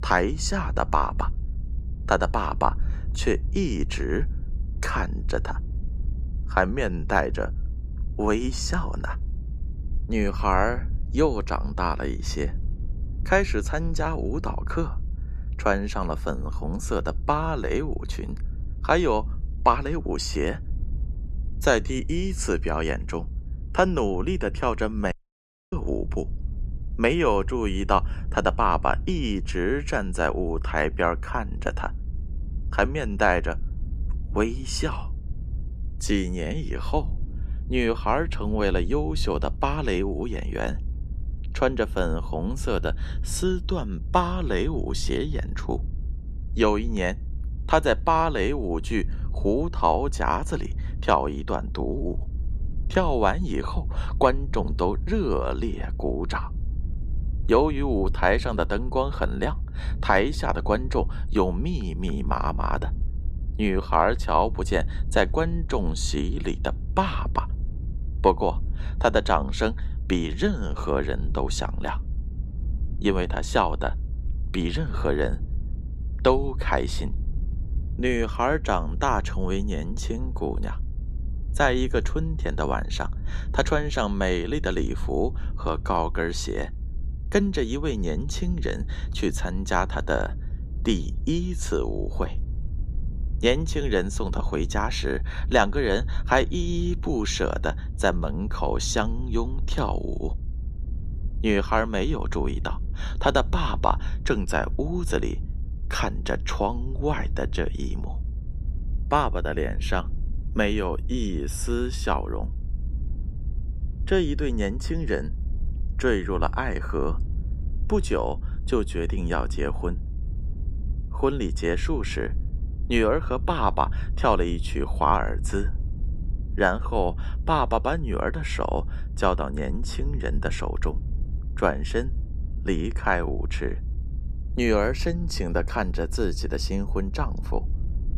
台下的爸爸，他的爸爸却一直看着他，还面带着微笑呢。女孩又长大了一些，开始参加舞蹈课，穿上了粉红色的芭蕾舞裙，还有芭蕾舞鞋。在第一次表演中，他努力的跳着每舞步，没有注意到他的爸爸一直站在舞台边看着他，还面带着微笑。几年以后，女孩成为了优秀的芭蕾舞演员，穿着粉红色的丝缎芭蕾舞鞋演出。有一年。他在芭蕾舞剧《胡桃夹子》里跳一段独舞，跳完以后，观众都热烈鼓掌。由于舞台上的灯光很亮，台下的观众又密密麻麻的，女孩瞧不见在观众席里的爸爸。不过，她的掌声比任何人都响亮，因为她笑的比任何人都开心。女孩长大成为年轻姑娘，在一个春天的晚上，她穿上美丽的礼服和高跟鞋，跟着一位年轻人去参加她的第一次舞会。年轻人送她回家时，两个人还依依不舍地在门口相拥跳舞。女孩没有注意到，她的爸爸正在屋子里。看着窗外的这一幕，爸爸的脸上没有一丝笑容。这一对年轻人坠入了爱河，不久就决定要结婚。婚礼结束时，女儿和爸爸跳了一曲华尔兹，然后爸爸把女儿的手交到年轻人的手中，转身离开舞池。女儿深情的看着自己的新婚丈夫